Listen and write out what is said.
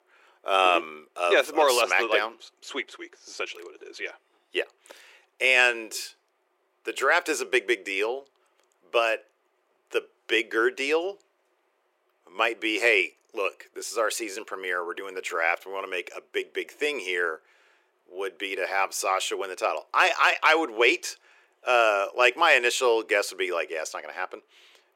um of, yeah it's more or, or, or less the, like sweep is sweep, essentially what it is yeah yeah and the draft is a big big deal but the bigger deal might be hey look this is our season premiere we're doing the draft we want to make a big big thing here would be to have sasha win the title i i i would wait uh, like my initial guess would be like, yeah, it's not gonna happen,